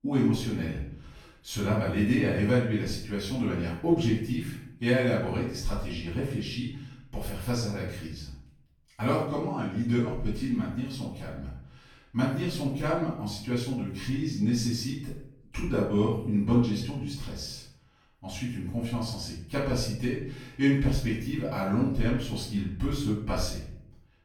ou émotionnelles. Cela va l'aider à évaluer la situation de manière objective et à élaborer des stratégies réfléchies pour faire face à la crise. Alors comment un leader peut-il maintenir son calme Maintenir son calme en situation de crise nécessite tout d'abord une bonne gestion du stress, ensuite une confiance en ses capacités et une perspective à long terme sur ce qu'il peut se passer.